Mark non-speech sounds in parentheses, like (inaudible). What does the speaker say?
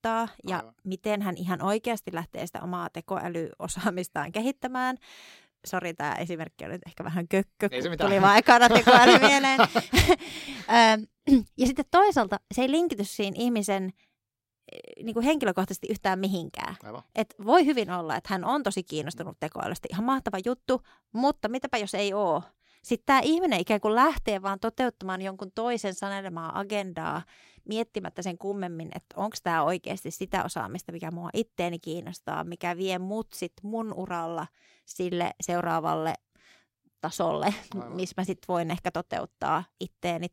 Aivan. ja miten hän ihan oikeasti lähtee sitä omaa tekoälyosaamistaan kehittämään sori, tämä esimerkki oli ehkä vähän kökkö, kun tuli vaan mieleen. (tos) (tos) ja sitten toisaalta se ei linkity siinä ihmisen niin kuin henkilökohtaisesti yhtään mihinkään. Et voi hyvin olla, että hän on tosi kiinnostunut tekoälystä. Ihan mahtava juttu, mutta mitäpä jos ei ole. Sitten tämä ihminen ikään kuin lähtee vain toteuttamaan jonkun toisen sanelemaa agendaa, miettimättä sen kummemmin, että onko tämä oikeasti sitä osaamista, mikä mua itteeni kiinnostaa, mikä vie mut sit mun uralla sille seuraavalle tasolle, missä mä voi voin ehkä toteuttaa itteeni